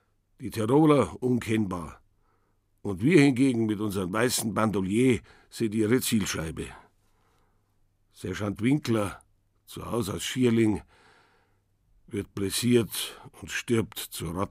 Die Tiroler unkennbar. Und wir hingegen mit unseren weißen Bandolier sind ihre Zielscheibe. Sergeant Winkler, zu Hause als Schierling, wird pressiert und stirbt zu